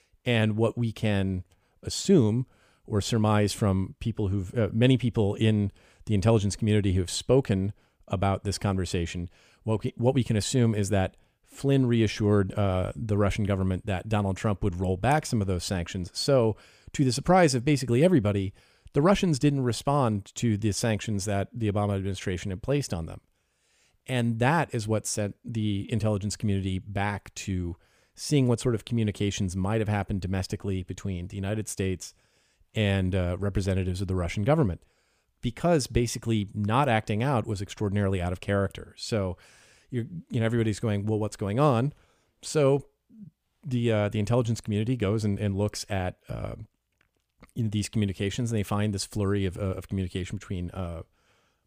And what we can assume or surmise from people who've, uh, many people in the intelligence community who have spoken about this conversation, what we, what we can assume is that. Flynn reassured uh, the Russian government that Donald Trump would roll back some of those sanctions. So, to the surprise of basically everybody, the Russians didn't respond to the sanctions that the Obama administration had placed on them. And that is what sent the intelligence community back to seeing what sort of communications might have happened domestically between the United States and uh, representatives of the Russian government. Because basically, not acting out was extraordinarily out of character. So, you're, you know everybody's going. Well, what's going on? So the uh, the intelligence community goes and, and looks at uh, in these communications, and they find this flurry of, uh, of communication between uh,